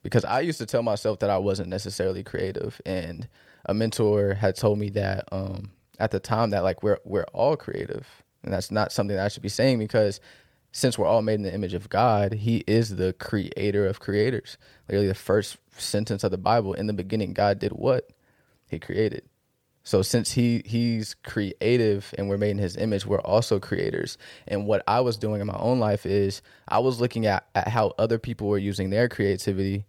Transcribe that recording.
Because I used to tell myself that I wasn't necessarily creative, and a mentor had told me that um, at the time that like we're we're all creative, and that's not something that I should be saying because since we're all made in the image of God, He is the creator of creators. Literally, the first sentence of the Bible: In the beginning, God did what? He created. So, since he, he's creative and we're made in his image, we're also creators. And what I was doing in my own life is I was looking at, at how other people were using their creativity,